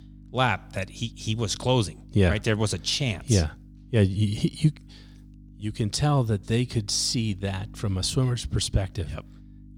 lap that he, he was closing. Yeah. right there was a chance. Yeah. Yeah, you, you, you can tell that they could see that from a swimmer's perspective. Yep.